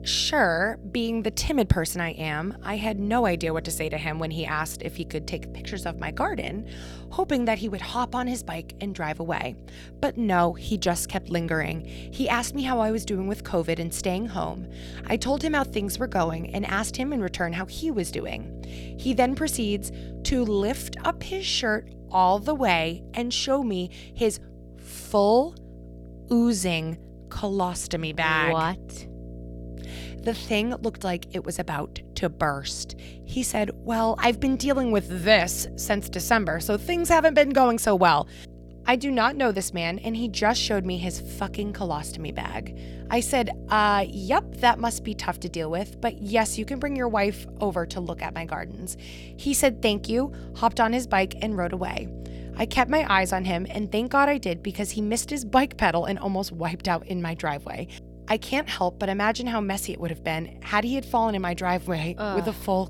Sure, being the timid person I am, I had no idea what to say to him when he asked if he could take pictures of my garden, hoping that he would hop on his bike and drive away. But no, he just kept lingering. He asked me how I was doing with COVID and staying home. I told him how things were going and asked him in return how he was doing. He then proceeds to lift up his shirt all the way and show me his full oozing colostomy bag. What? The thing looked like it was about to burst. He said, Well, I've been dealing with this since December, so things haven't been going so well. I do not know this man, and he just showed me his fucking colostomy bag. I said, Uh, yep, that must be tough to deal with, but yes, you can bring your wife over to look at my gardens. He said, Thank you, hopped on his bike, and rode away. I kept my eyes on him, and thank God I did because he missed his bike pedal and almost wiped out in my driveway. I can't help but imagine how messy it would have been had he had fallen in my driveway Ugh. with a full